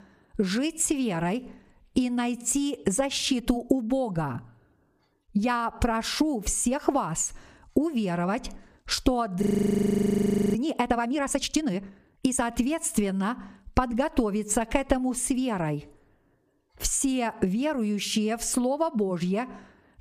жить с верой и найти защиту у Бога. Я прошу всех вас уверовать, что дни этого мира сочтены и, соответственно, подготовиться к этому с верой. Все верующие в Слово Божье